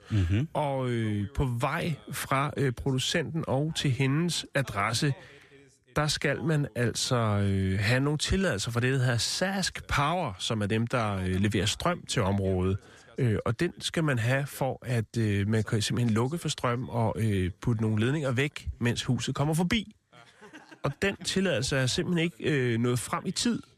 mm-hmm. og øh, på vej fra øh, producenten og til hendes adresse, der skal man altså øh, have nogle tilladelser for det, der hedder power, som er dem, der øh, leverer strøm til området. Øh, og den skal man have for, at øh, man kan simpelthen lukke for strøm og øh, putte nogle ledninger væk, mens huset kommer forbi. Og den tilladelse er simpelthen ikke øh, nået frem i tid,